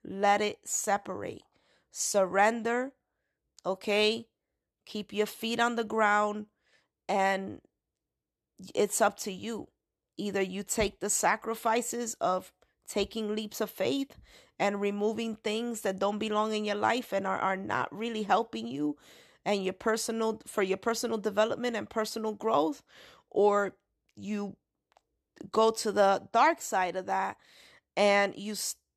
let it separate. Surrender, okay? Keep your feet on the ground, and it's up to you. Either you take the sacrifices of taking leaps of faith and removing things that don't belong in your life and are, are not really helping you and your personal for your personal development and personal growth or you go to the dark side of that and you